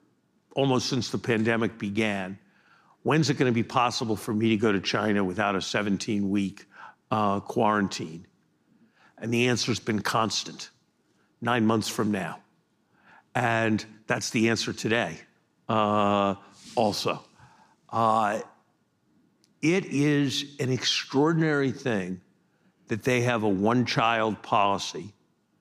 almost since the pandemic began when is it going to be possible for me to go to china without a 17 week uh, quarantine. And the answer has been constant nine months from now. And that's the answer today, uh, also. Uh, it is an extraordinary thing that they have a one child policy.